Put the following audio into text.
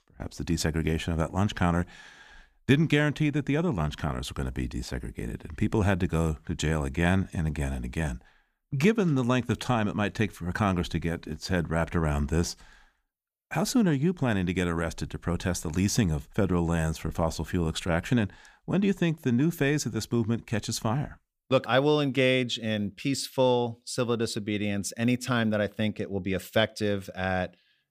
perhaps the desegregation of that lunch counter didn't guarantee that the other lunch counters were going to be desegregated. And people had to go to jail again and again and again. Given the length of time it might take for Congress to get its head wrapped around this, how soon are you planning to get arrested to protest the leasing of federal lands for fossil fuel extraction? And when do you think the new phase of this movement catches fire? Look, I will engage in peaceful civil disobedience anytime that I think it will be effective at